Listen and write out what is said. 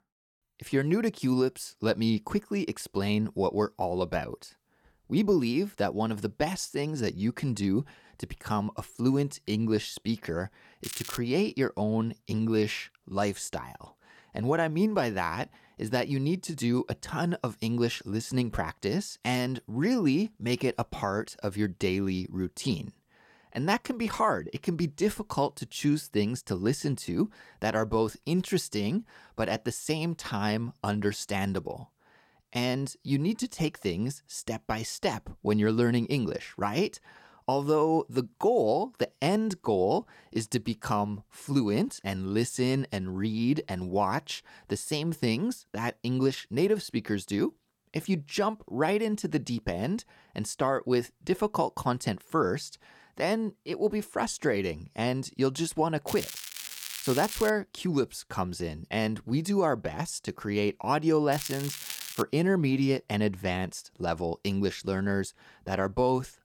If you're new to Culeps, let me quickly explain what we're all about. We believe that one of the best things that you can do to become a fluent English speaker is to create your own English lifestyle. And what I mean by that is that you need to do a ton of English listening practice and really make it a part of your daily routine. And that can be hard. It can be difficult to choose things to listen to that are both interesting but at the same time understandable. And you need to take things step by step when you're learning English, right? Although the goal that end goal is to become fluent and listen and read and watch the same things that english native speakers do if you jump right into the deep end and start with difficult content first then it will be frustrating and you'll just want to quit so that's where qulips comes in and we do our best to create audio lessons for intermediate and advanced level english learners that are both